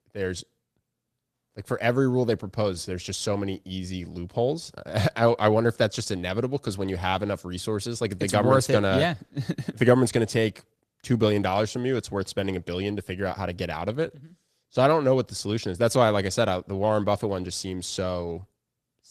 there's like for every rule they propose there's just so many easy loopholes I, I wonder if that's just inevitable because when you have enough resources like if it's the government's gonna yeah. if the government's gonna take $2 billion from you it's worth spending a billion to figure out how to get out of it mm-hmm so i don't know what the solution is that's why like i said I, the warren buffett one just seems so